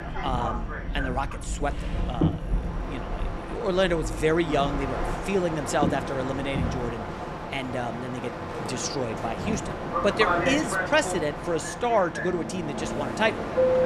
um, and the Rockets swept them. Uh, you know, Orlando was very young. They were feeling themselves after eliminating Jordan, and um, then they get destroyed by Houston. But there is precedent for a star to go to a team that just won a title.